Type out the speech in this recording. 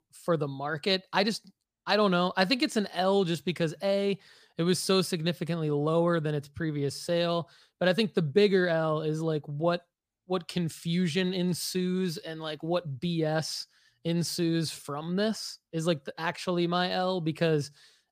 for the market i just i don't know i think it's an l just because a it was so significantly lower than its previous sale but i think the bigger l is like what what confusion ensues and like what bs ensues from this is like the, actually my l because